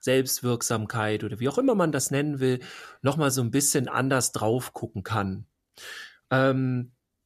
Selbstwirksamkeit oder wie auch immer man das nennen will, noch mal so ein bisschen anders drauf gucken kann. Ähm,